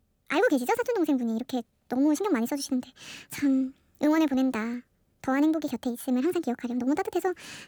알고 계시죠 사촌 동생 분이 이렇게 너무 신경 많이 써주시는데 참 응원을 보낸다 더한 행복이 곁에 있음을 항상 기억하렴 너무 따뜻해서